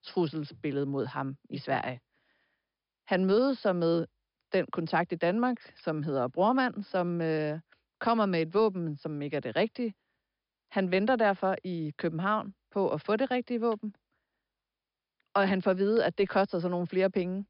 trusselsbillede mod ham i Sverige. Han mødes så med den kontakt i Danmark, som hedder Brormand, som øh, kommer med et våben, som ikke er det rigtige. Han venter derfor i København på at få det rigtige våben. Og han får at vide, at det koster så nogle flere penge.